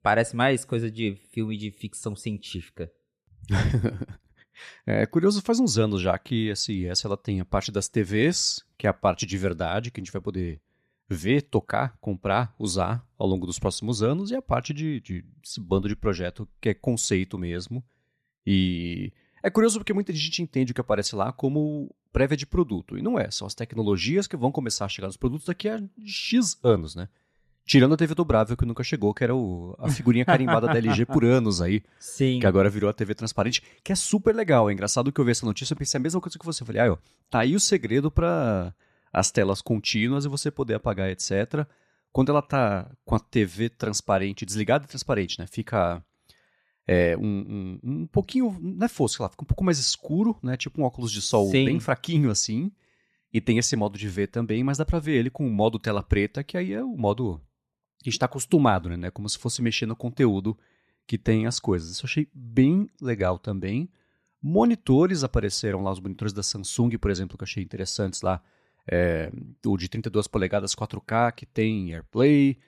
parece mais coisa de filme de ficção científica. é curioso, faz uns anos já que a CIS, ela tem a parte das TVs que é a parte de verdade que a gente vai poder ver, tocar, comprar, usar ao longo dos próximos anos e a parte desse de, de bando de projeto que é conceito mesmo e é curioso porque muita gente entende o que aparece lá como prévia de produto. E não é. São as tecnologias que vão começar a chegar nos produtos daqui a X anos, né? Tirando a TV dobrável, que nunca chegou, que era o, a figurinha carimbada da LG por anos aí. Sim. Que agora virou a TV transparente, que é super legal. É engraçado que eu vi essa notícia e pensei a mesma coisa que você. Eu falei, ah, ó, tá aí o segredo para as telas contínuas e você poder apagar, etc. Quando ela tá com a TV transparente, desligada e transparente, né? Fica... É, um, um, um pouquinho, não é fosco, sei lá, fica um pouco mais escuro, né? tipo um óculos de sol Sim. bem fraquinho assim. E tem esse modo de ver também, mas dá pra ver ele com o modo tela preta, que aí é o modo que a gente tá acostumado, né? Como se fosse mexendo no conteúdo que tem as coisas. Isso eu achei bem legal também. Monitores apareceram lá, os monitores da Samsung, por exemplo, que eu achei interessantes lá. É, o de 32 polegadas 4K, que tem AirPlay,